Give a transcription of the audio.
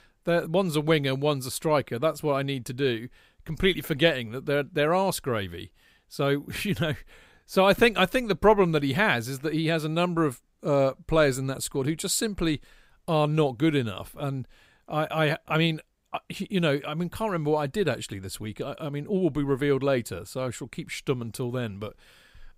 one's a winger, one's a striker. That's what I need to do. Completely forgetting that they're, they're arse gravy. So you know, so I think I think the problem that he has is that he has a number of uh, players in that squad who just simply are not good enough. And I I, I mean I, you know I mean can't remember what I did actually this week. I, I mean all will be revealed later, so I shall keep sh*tum until then. But